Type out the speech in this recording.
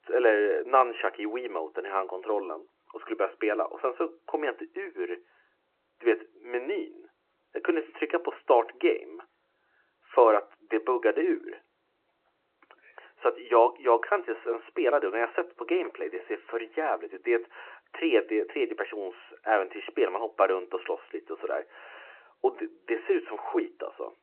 eller Nunchuck i Wemoten i handkontrollen och skulle börja spela. Och sen så kom jag inte ur du vet, menyn. Jag kunde inte trycka på start game. för att det buggade ur. Så att jag, jag kan inte ens spela det och när jag sett på gameplay det ser för jävligt ut. Det är ett 3D persons äventyrsspel. Man hoppar runt och slåss lite och sådär. Och det, det ser ut som skit alltså.